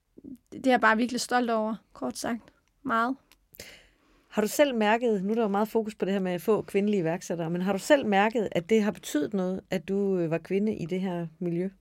det er jeg bare virkelig stolt over, kort sagt. Meget. Har du selv mærket, nu er der jo meget fokus på det her med at få kvindelige værksættere, men har du selv mærket, at det har betydet noget, at du var kvinde i det her miljø?